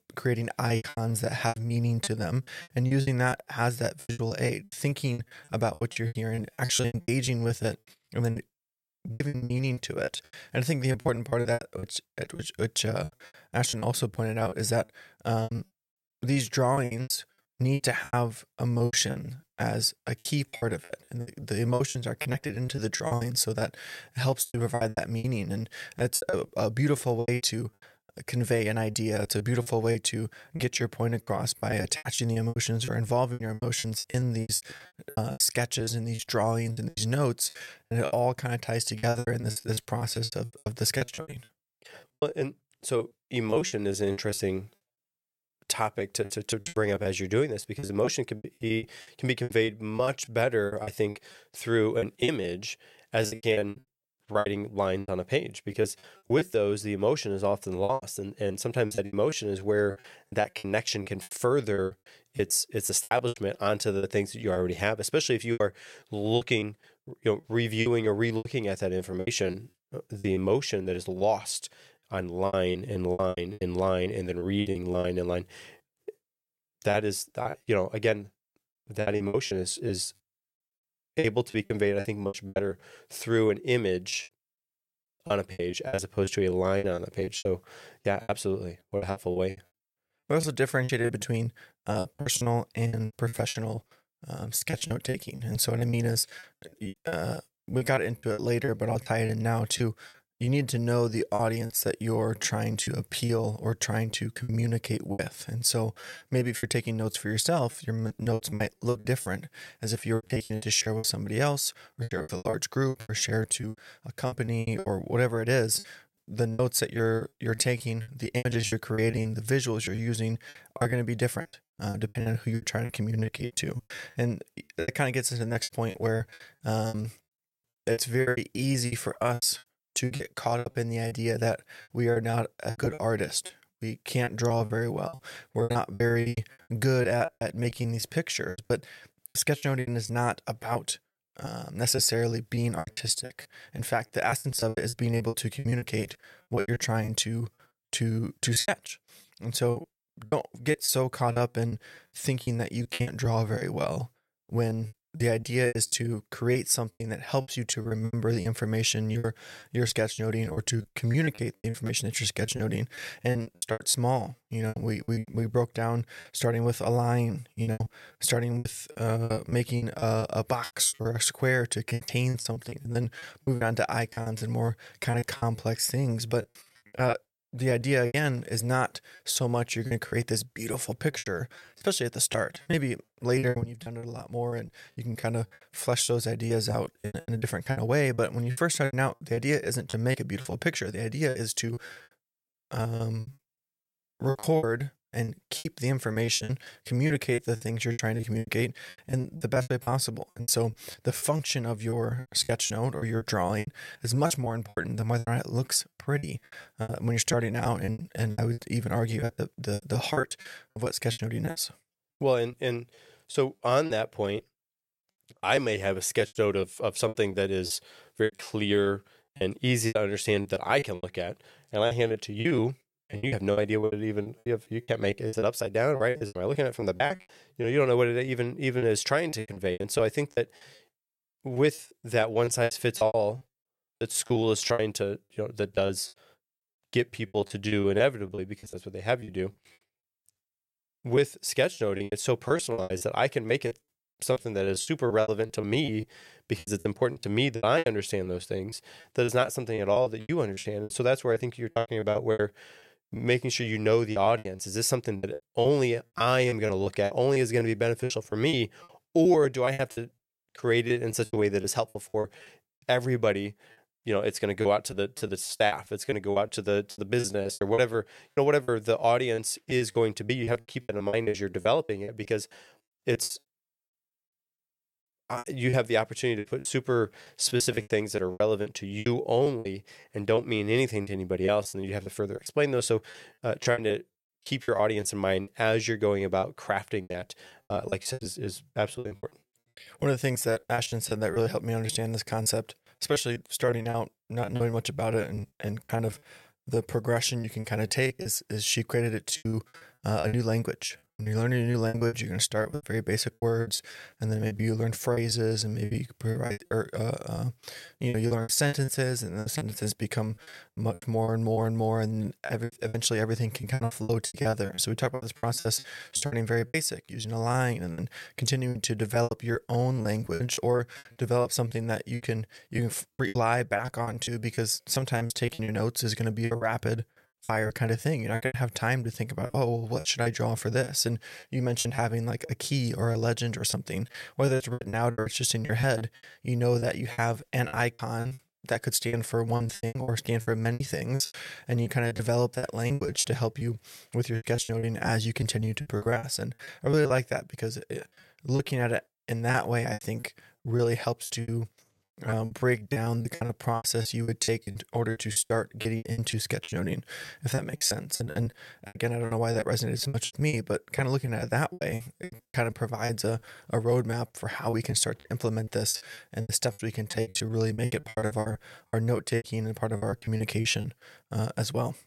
creating icons that have meaning to them, and using that as that visual aid. Thinking about what you're hearing, actually engaging with it, and then giving meaning to it and I think the important part of that which which which uh, Ashton also pointed out is that um, these drawings need to have emotion as a key part of it and the, the emotions are connected into the drawing so that it helps to provide that meaning and it's a, a beautiful way to convey an idea. It's a beautiful way to get your point across by attaching the emotions or involving your emotions in these uh, sketches and these drawings and these notes. And it all kind of ties together in this this process of, of the sketch noting. Well and so emotion is an interesting topic to to to bring up as you're doing this because emotion can be can be conveyed much better, I think, through an image as it can Writing lines on a page because with those the emotion is often lost and, and sometimes that emotion is where that connection can further its its establishment onto the things that you already have especially if you are looking you know reviewing or re looking at that information the emotion that is lost on line and line and line and then reading line and line that is that you know again that emotion is is. Able to be conveyed, I think, much better through an image on a page as opposed to a line on the page. So, yeah, absolutely. What a helpful way. We also differentiated between uh, personal and professional um, sketch note taking. And so, what I mean is, uh, we got into it later, but I'll tie it in now too. You need to know the audience that you're trying to appeal or trying to communicate with, and so maybe if you're taking notes for yourself, your m- notes might look different as if you were taking it to share with somebody else or share with a large group or share to a company or whatever it is. The notes that you're you're taking, the images you're creating, the visuals you're using are going to be different uh, depending on who you're trying to communicate to, and that kind of gets us to the next point where um, it's very easy for us to get caught up in the idea that we are not a good artist we can't draw very well we're not very good at, at making these pictures but sketchnoting is not about um, necessarily being artistic in fact the essence of it is being able to communicate what you're trying to to to sketch and so don't get so caught up in thinking that you can't draw very well when the idea is to create something that helps you to remember the information you're, you're sketchnoting or to communicate the information that you're sketchnoting and start small you know we, we we broke down starting with a line you know starting with uh, making a, a box or a square to contain something and then moving on to icons and more kind of complex things but uh the idea again is not so much you're going to create this beautiful picture especially at the start maybe later when you've done it a lot more and you can kind of flesh those ideas out in, in a different kind of way but when you're first starting out the idea isn't to make a beautiful picture the idea is to um record and keep the information, communicate the things you're trying to communicate in the best way possible. And so, the function of your sketch note or your drawing is much more important than whether or not it looks pretty uh, when you're starting out. And, and I would even argue at the the, the heart of what sketchnoting is. Well, and, and so on that point, I may have a sketch note of, of something that is very clear and easy to understand that I can look at, and I hand it to you. And you have no idea what it even you have, You can't make is it upside down, right? Is am I looking at it from the back? You know, you don't know what it even even is trying to convey. And so I think that with that one size fits all that school is trying to, you know, that does get people to do inevitably, because that's what they have you do, with sketchnoting, it's so personalized that I can make it something that is super relevant to me because it's important to me that I understand those things, that is not something at all that you understand. And so that's where I think you're talking about where making sure you know the audience is this something that only I am going to look at only is going to be beneficial for me or do I have to create it in such a way that is helpful for everybody you know it's going to go out to the to the staff it's going to go out to the to the business or whatever you know whatever the audience is going to be you have to keep that in mind as you're developing it because it's you have the opportunity to put super specific things that are relevant to you only and don't mean anything to anybody else. And you have to further explain those. So, uh, trying to keep your audience in mind as you're going about crafting that, uh, like you said, is, is absolutely important. One of the things that Ashton said that really helped me understand this concept, especially starting out, not knowing much about it, and, and kind of the progression you can kind of take, is, is she created it to uh, a new language. When you're learning a new language, you're gonna start with very basic words, and then maybe you learn phrases, and maybe you provide, or uh, uh, you know, you learn sentences, and those sentences become much more and more and more, and every eventually everything can kind of flow together. So we talk about this process starting very basic, using a line, and then continuing to develop your own language or develop something that you can you can rely back onto because sometimes taking your notes is gonna be a rapid fire kind of thing you're not going to have time to think about oh well, what should i draw for this and you mentioned having like a key or a legend or something whether it's written out or it's just in your head you know that you have an icon that could stand for one thing or stand for many things and you kind of develop that language to help you with your sketch noting as you continue to progress and i really like that because looking at it in that way i think really helps to uh, break down the kind of process you would take in order to start getting into sketchnoting, if that makes sense. And and again, I don't know why that resonated so much with me, but kind of looking at it that way, it kind of provides a, a roadmap for how we can start to implement this and the steps we can take to really make it part of our, our note taking and part of our communication uh, as well.